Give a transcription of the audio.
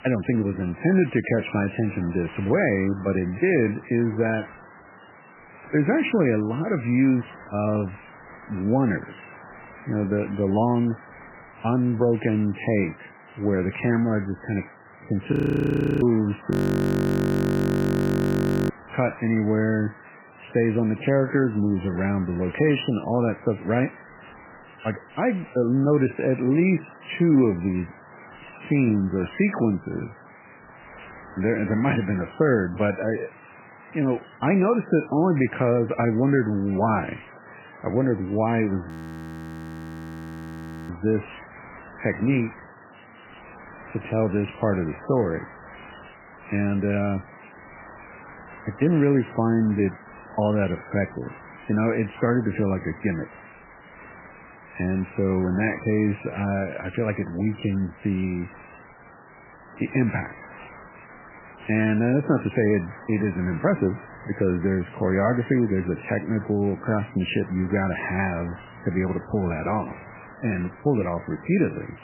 I don't think it was intended to catch my attention this way, but it did. Is that there's actually a lot of use of oneers you know, the the long unbroken take where the camera just kind of consistently moves throughout cut anywhere, stays on the characters, moves around the location, all that stuff, right? Like I noticed at least two of these scenes or sequences and there there might have been a third but i you know i noticed it only because i wondered why i wondered why it was doing use this technique to tell this part of the story and uh i didn't really find it all that effective you know it started to feel like a gimmick and so, in that case, I, I feel like it weakens the, the impact. And that's not to say it, it isn't impressive because there's choreography, there's a technical craftsmanship you've got to have to be able to pull that off and pull it off repeatedly.